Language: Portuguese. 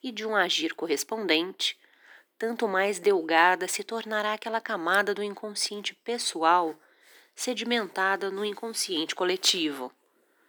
e de um agir correspondente, tanto mais delgada se tornará aquela camada do inconsciente pessoal sedimentada no inconsciente coletivo.